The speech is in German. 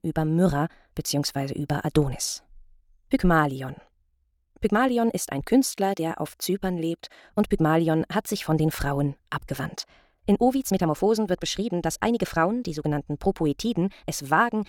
über Myrrha bzw. über Adonis. Pygmalion. Pygmalion ist ein Künstler, der auf Zypern lebt, und Pygmalion hat sich von den Frauen abgewandt. In Ovids Metamorphosen wird beschrieben, dass einige Frauen, die sogenannten Propoetiden, es wagen,